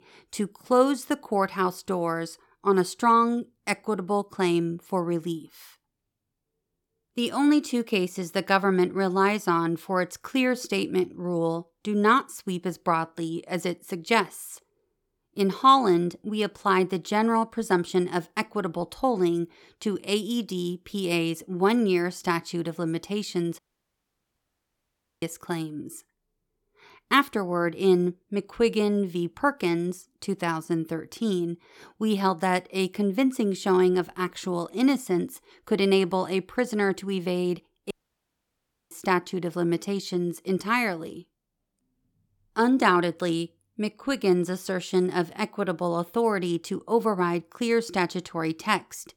to close the courthouse doors on a strong, equitable claim for relief. The only two cases the government relies on for its clear statement rule do not sweep as broadly as it suggests. In Holland, we applied the general presumption of equitable tolling to AEDPA's one year statute of limitations habeas claims afterward in mcquigan v perkins 2013, we held that a convincing showing of actual innocence could enable a prisoner to evade aedpa's statute of limitations entirely. undoubtedly mcquigan's assertion of equitable authority to override clear statutory text